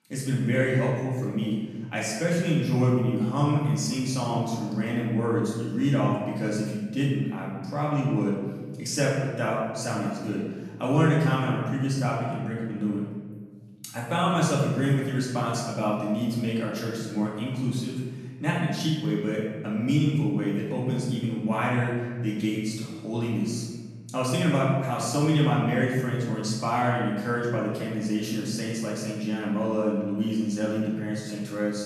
it's been very helpful for me i especially enjoy when you hum and sing songs from random words you read off because if you didn't i probably would except without sounding as good i wanted to comment on a previous topic and bring up a new one I found myself agreeing with your response about the need to make our churches more inclusive, not in a cheap way, but a meaningful way that opens even wider the gates to holiness. I was thinking about how so many of my married friends were inspired and encouraged by the canonization of saints like St. Saint Gianna Mola and Louise and Zelli, the parents of St. Torres. Uh,